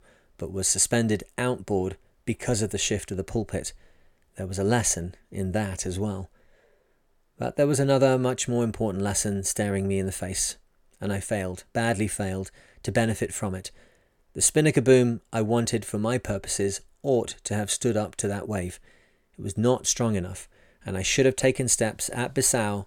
but was suspended outboard because of the shift of the pulpit there was a lesson in that as well but there was another much more important lesson staring me in the face and i failed badly failed to benefit from it. the spinnaker boom i wanted for my purposes ought to have stood up to that wave it was not strong enough and i should have taken steps at bissau